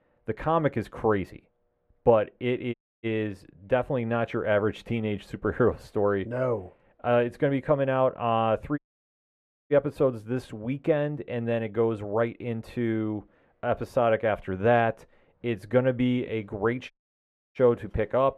the comic is crazy, but it is definitely not your average teenage superhero story. No. Uh, it's going to be coming out uh, three episodes this weekend, and then it goes right into episodic. After that, it's going to be a great show to pick up